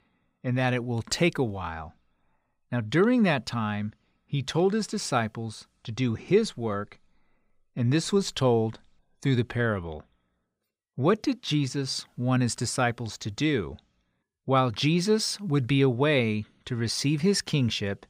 and that it will take a while. Now, during that time, he told his disciples to do his work, and this was told through the parable. What did Jesus want his disciples to do? While Jesus would be away to receive his kingship,